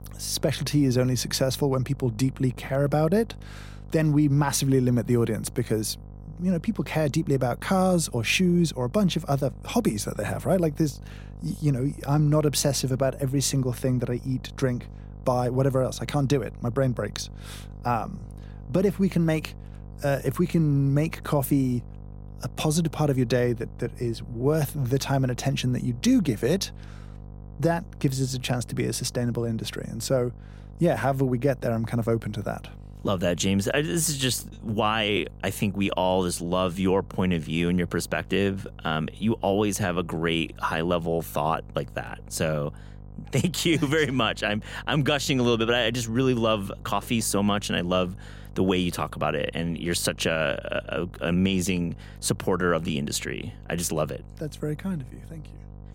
specialty is only successful when people deeply care about it, then we massively limit the audience because, you know, people care deeply about cars or shoes or a bunch of other hobbies that they have, right? Like this, you know, I'm not obsessive about every single thing that I eat, drink, buy, whatever else. I can't do it; my brain breaks. Um, but if we can make, uh, if we can make coffee. A positive part of your day that, that is worth the time and attention that you do give it, that gives us a chance to be a sustainable industry. And so, yeah, however we get there, I'm kind of open to that. Love that, James. I, this is just why I think we all just love your point of view and your perspective. Um, you always have a great high level thought like that. So, thank you very much. I'm I'm gushing a little bit, but I, I just really love coffee so much and I love. The way you talk about it. And you're such an amazing supporter of the industry. I just love it. That's very kind of you. Thank you.